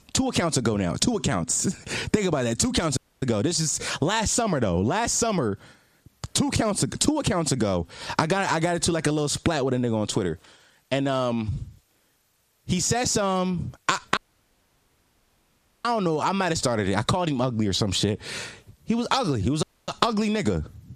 two accounts ago now two accounts think about that two accounts ago this is last summer though last summer two counts two accounts ago I got I got into like a little splat with a nigga on Twitter and um he said um, some I don't know I might have started it I called him ugly or some shit he was ugly he was an ugly nigga